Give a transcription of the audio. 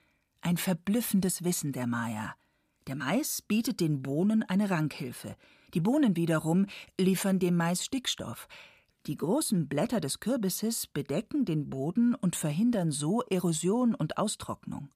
Ein verblüffendes Wissen der Maya. Der Mais bietet den Bohnen eine Ranghilfe. Die Bohnen wiederum liefern dem Mais Stickstoff. Die großen Blätter des Kürbisses bedecken den Boden und verhindern so Erosion und Austrocknung.